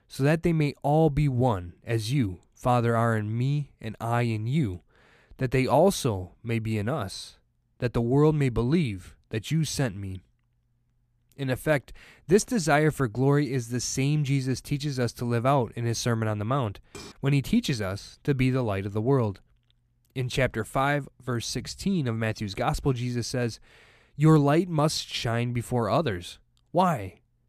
So that they may all be one, as you, Father, are in me, and I in you, that they also may be in us, that the world may believe that you sent me. In effect, this desire for glory is the same Jesus teaches us to live out in his Sermon on the Mount, when he teaches us to be the light of the world. In chapter 5, verse 16 of Matthew's Gospel, Jesus says, Your light must shine before others. Why?